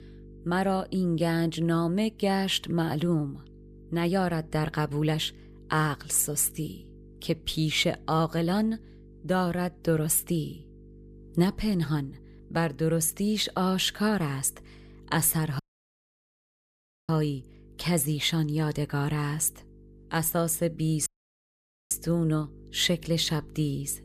مرا این گنج نامه گشت معلوم نیارد در قبولش عقل سستی که پیش عاقلان دارد درستی نه پنهان بر درستیش آشکار است اثرهایی کزیشان یادگار است اساس بیستون و شکل شبدیز